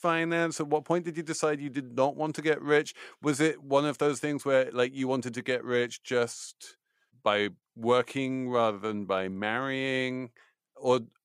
at what point did you decide you did not want to get rich was it one of those things where like you wanted to get rich just by working rather than by marrying or